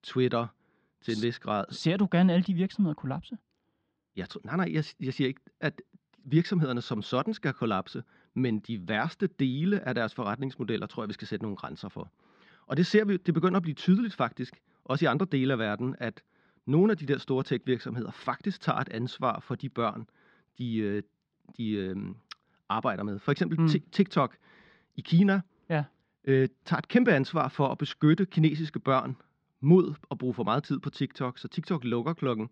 Twitter til en S- vis grad. Ser du gerne alle de virksomheder kollapse? Jeg tror, Nej, nej jeg, jeg siger ikke, at virksomhederne som sådan skal kollapse, men de værste dele af deres forretningsmodeller, tror jeg, vi skal sætte nogle grænser for. Og det ser vi, det begynder at blive tydeligt faktisk, også i andre dele af verden, at nogle af de der store tech-virksomheder faktisk tager et ansvar for de børn, de, de, de arbejder med. For eksempel mm. TikTok i Kina ja. tager et kæmpe ansvar for at beskytte kinesiske børn mod at bruge for meget tid på TikTok, så TikTok lukker klokken